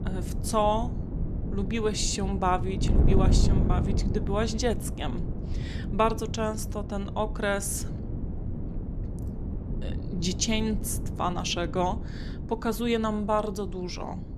w co lubiłeś się bawić, lubiłaś się bawić, gdy byłaś dzieckiem. Bardzo często ten okres dzieciństwa naszego pokazuje nam bardzo dużo.